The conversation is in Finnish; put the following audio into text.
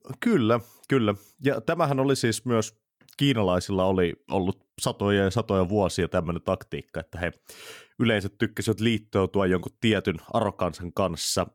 Kyllä, kyllä. Ja tämähän oli siis myös, kiinalaisilla oli ollut satoja ja satoja vuosia tämmöinen taktiikka, että he yleensä tykkäsivät liittoutua jonkun tietyn arokansan kanssa